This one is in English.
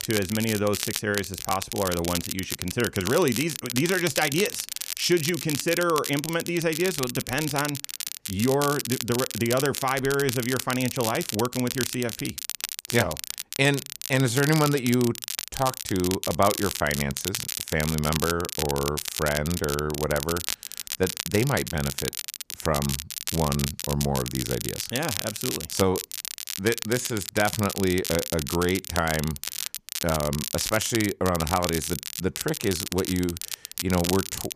to as many of those six areas as possible are the ones that you should consider. Because really, these these are just ideas. Should you consider or implement these ideas? Well, it depends on your the the, the other five areas of your financial life working with your CFP. So. Yeah. And and is there anyone that you? Talk to about your finances, family member or friend or whatever, that they might benefit from one or more of these ideas. Yeah, absolutely. So, this is definitely a a great time, um, especially around the holidays. the The trick is what you, you know, we're